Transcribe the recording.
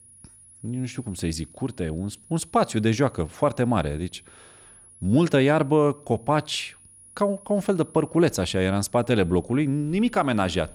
nu știu cum să-i zic, curte, un, un spațiu de joacă foarte mare. deci Multă iarbă, copaci, ca, ca un fel de părculeț așa era în spatele blocului, nimic amenajat.